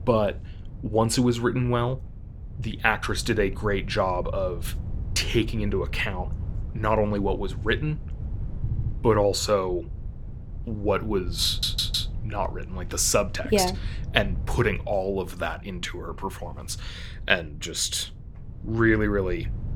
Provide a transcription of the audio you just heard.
but once it was written well, the actress did a great job of taking into account not only what was written. But also what was not written, like the subtext yeah. and putting all of that into her performance. And just really, really